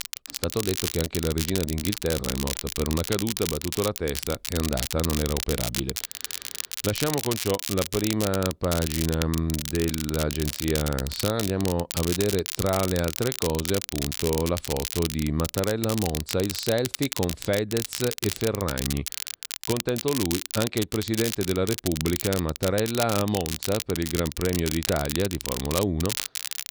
È stato detto che anche la regina d'Inghilterra è morta per una caduta, ha battuto la testa e è andata, non era operabile. Lasciamo con ciò la prima pagina dell'agenzia ANSA, andiamo a vedere tra le altre cose appunto la foto di Mattarella Monza, il selfie con Fedez e Ferragni. Contento lui anche il Presidente della Repubblica, Mattarella, a Monza per il Gran Premio d'Italia di Formula 1.